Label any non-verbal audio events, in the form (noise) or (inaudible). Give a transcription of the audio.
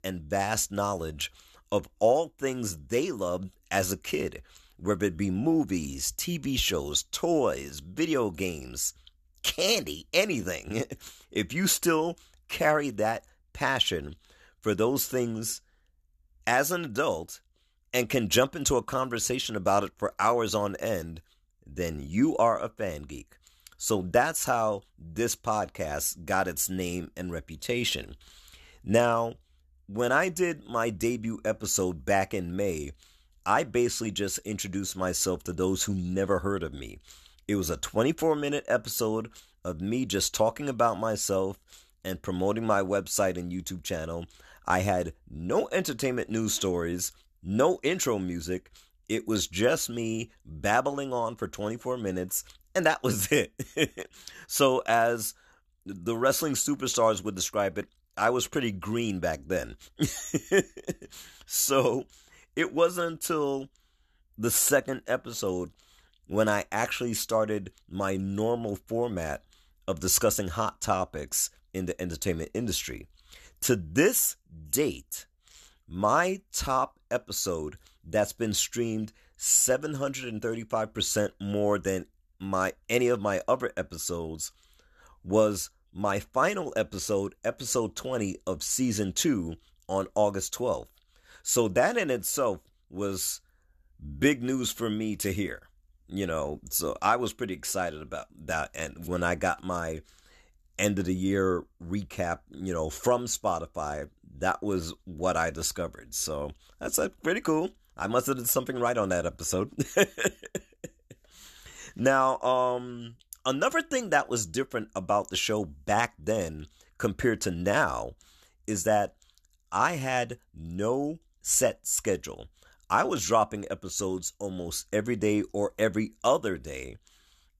and vast knowledge of all things they loved as a kid, whether it be movies, TV shows, toys, video games, candy, anything. (laughs) if you still carry that passion for those things as an adult, and can jump into a conversation about it for hours on end, then you are a fan geek. So that's how this podcast got its name and reputation. Now, when I did my debut episode back in May, I basically just introduced myself to those who never heard of me. It was a 24 minute episode of me just talking about myself and promoting my website and YouTube channel. I had no entertainment news stories. No intro music. It was just me babbling on for 24 minutes, and that was it. (laughs) so, as the wrestling superstars would describe it, I was pretty green back then. (laughs) so, it wasn't until the second episode when I actually started my normal format of discussing hot topics in the entertainment industry. To this date, my top episode that's been streamed 735% more than my any of my other episodes was my final episode episode 20 of season 2 on August 12th so that in itself was big news for me to hear you know so i was pretty excited about that and when i got my end of the year recap you know from spotify that was what i discovered so that's a pretty cool i must have done something right on that episode (laughs) now um another thing that was different about the show back then compared to now is that i had no set schedule i was dropping episodes almost every day or every other day